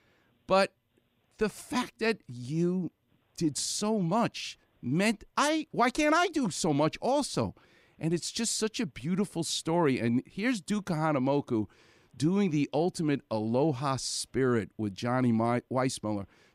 the fact that you did so much meant I. Why can't I do so much also? And it's just such a beautiful story. And here's Duke Kahanamoku doing the ultimate Aloha spirit with Johnny Weissmuller.